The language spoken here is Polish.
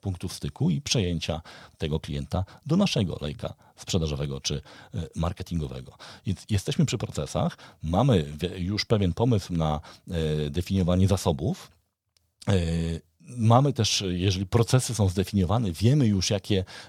punktów styku i przejęcia tego klienta do naszego lejka. Sprzedażowego czy marketingowego. Więc jesteśmy przy procesach. Mamy już pewien pomysł na definiowanie zasobów. Mamy też, jeżeli procesy są zdefiniowane, wiemy już, jakie,